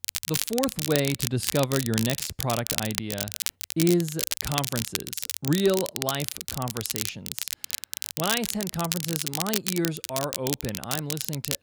The fourth way to discover your next product idea is conferences, real life conversations when i attend conferences my ears are open i'm listening to